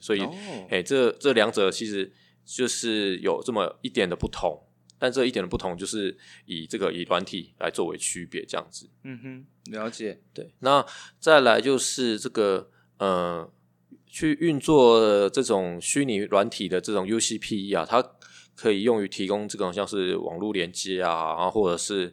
所以，哦、诶，这这两者其实。就是有这么一点的不同，但这一点的不同就是以这个以软体来作为区别这样子。嗯哼，了解。对，那再来就是这个呃，去运作这种虚拟软体的这种 U C P E 啊，它可以用于提供这个像是网络连接啊，然、啊、后或者是